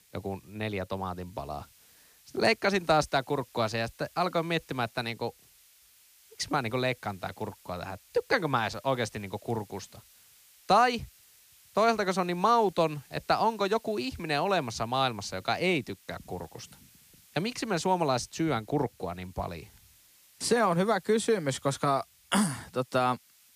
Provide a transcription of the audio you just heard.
joku neljä tomaatin palaa. Sitten leikkasin taas sitä kurkkua ja sitten alkoi miettimään, että niinku, miksi mä niinku leikkaan tätä kurkkua tähän. Tykkäänkö mä oikeasti niinku kurkusta? Tai toivottavasti se on niin mauton, että onko joku ihminen olemassa maailmassa, joka ei tykkää kurkusta? Ja miksi me suomalaiset syömme kurkkua niin paljon? Se on hyvä kysymys, koska tota,